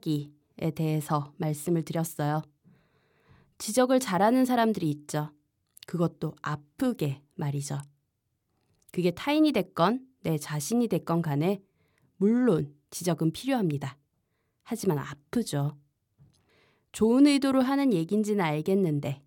대해서 말씀을 드렸어요. 지적을 잘하는 사람들이 있죠. 그것도 아프게 말이죠. 그게 타인이 됐건 내 자신이 됐건 간에 물론 지적은 필요합니다. 하지만 아프죠. 좋은 의도로 하는 얘긴지는 알겠는데